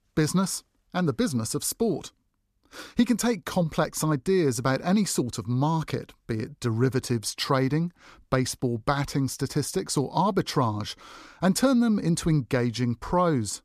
business, and the business of sport. He can take complex ideas about any sort of market be it derivatives trading, baseball batting statistics, or arbitrage and turn them into engaging prose.